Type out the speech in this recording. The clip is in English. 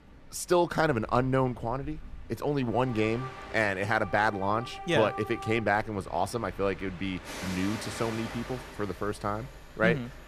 Still, kind of an unknown quantity. It's only one game and it had a bad launch. Yeah. But if it came back and was awesome, I feel like it would be new to so many people for the first time, right?